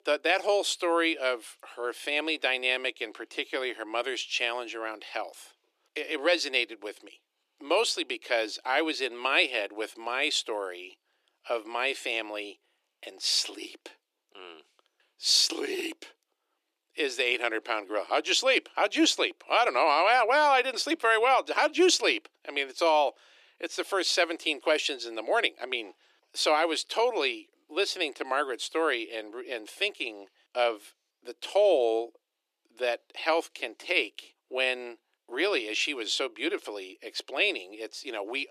the, that whole story of her family dynamic and particularly her mother's challenge around health it, it resonated with me mostly because i was in my head with my story of my family and sleep mm. sleep is the 800 pound girl How'd you sleep? How'd you sleep? I don't know. Well, I didn't sleep very well. How'd you sleep? I mean, it's all—it's the first 17 questions in the morning. I mean, so I was totally listening to Margaret's story and and thinking of the toll that health can take when really, as she was so beautifully explaining, it's you know, we